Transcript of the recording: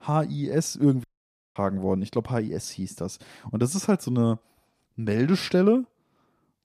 HIS irgendwie eingetragen worden. Ich glaube, HIS hieß das. Und das ist halt so eine Meldestelle,